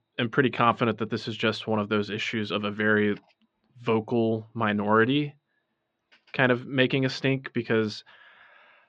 I'm pretty confident that this is just one of those issues of a very vocal minority, kind of making a stink. Because